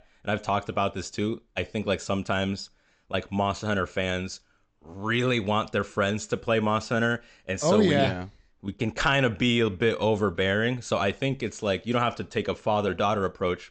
and I've talked about this too. I think like sometimes like Moss Hunter fans really want their friends to play Moss Hunter. And so oh, yeah. we we can kind of be a bit overbearing. So I think it's like you don't have to take a father daughter approach,